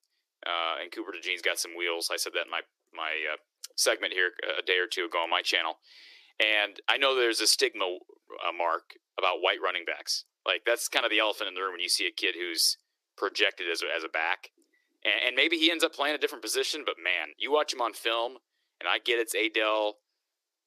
uh, and Cooper to Gene's got some wheels. I said that in my my uh, segment here a day or two ago on my channel. And I know there's a stigma uh, mark about white running backs. Like that's kind of the elephant in the room when you see a kid who's projected as as a back. And maybe he ends up playing a different position, but man, you watch him on film, and I get it's Adele,